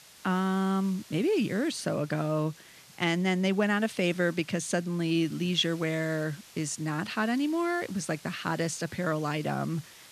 um, maybe a year or so ago and then they went out of favor because suddenly leisure wear is not hot anymore. It was like the hottest apparel item,